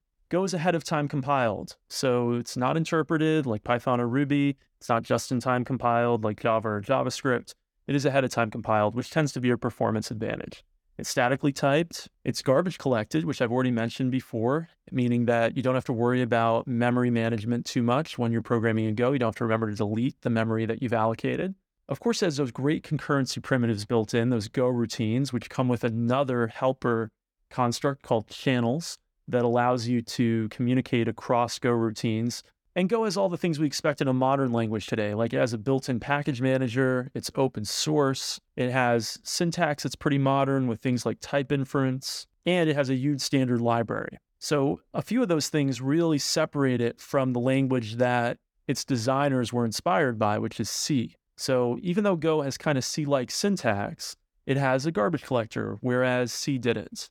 Go is ahead of time compiled. So it's not interpreted like Python or Ruby. It's not just in time compiled like Java or JavaScript. It is ahead of time compiled, which tends to be a performance advantage. It's statically typed. It's garbage collected, which I've already mentioned before, meaning that you don't have to worry about memory management too much when you're programming in Go. You don't have to remember to delete the memory that you've allocated. Of course, it has those great concurrency primitives built in, those Go routines, which come with another helper construct called channels. That allows you to communicate across Go routines. And Go has all the things we expect in a modern language today. Like it has a built in package manager, it's open source, it has syntax that's pretty modern with things like type inference, and it has a huge standard library. So a few of those things really separate it from the language that its designers were inspired by, which is C. So even though Go has kind of C like syntax, it has a garbage collector, whereas C didn't.